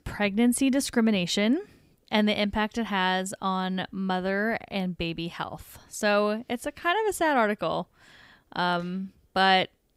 pregnancy discrimination and the impact it has on mother and baby health. So, it's a kind of a sad article, um, but